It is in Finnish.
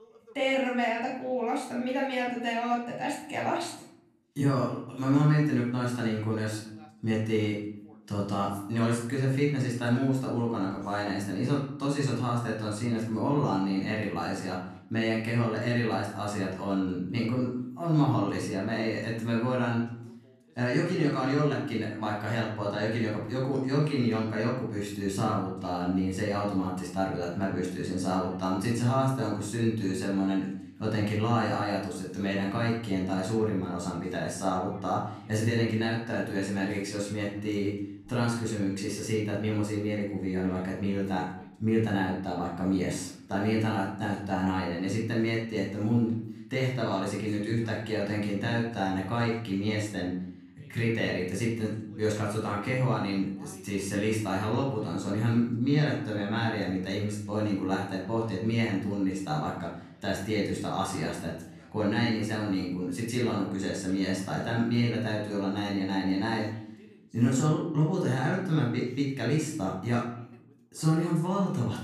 terveeltä kuulosta. Mitä mieltä te ootte tästä Kelasta? Joo, mä oon miettinyt noista, niin Miettii, tota, niin olisi kyse fitnessistä tai muusta ulkonäköpaineista, niin isot, tosi isot haasteet on siinä, että kun me ollaan niin erilaisia, meidän keholle erilaiset asiat on, niin kuin, on mahdollisia, me ei, että me voidaan... Jokin, joka on jollekin vaikka helppoa tai jokin, joka, joku, jokin, jonka joku pystyy saavuttaa, niin se ei automaattisesti tarkoita, että mä pystyisin saavuttamaan. Mutta sitten se haaste on, kun syntyy semmoinen jotenkin laaja ajatus, että meidän kaikkien tai suurimman osan pitäisi saavuttaa. Ja se tietenkin näyttäytyy esimerkiksi, jos miettii transkysymyksissä siitä, että millaisia mielikuvia on vaikka, että miltä, miltä näyttää vaikka mies tai miltä näyttää nainen. Ja sitten miettii, että mun tehtävä olisikin nyt yhtäkkiä jotenkin täyttää ne kaikki miesten... Kriteerit. Ja sitten jos katsotaan kehoa, niin siis se lista on ihan loputon. Se on ihan mielettömiä määriä, mitä ihmiset voi niinku lähteä pohtimaan, että miehen tunnistaa vaikka tästä tietystä asiasta. Et kun on näin, niin se on niin silloin on kyseessä mies tai miehillä täytyy olla näin ja näin ja näin. Niin no, se on lopulta ihan älyttömän pitkä lista ja se on ihan valtava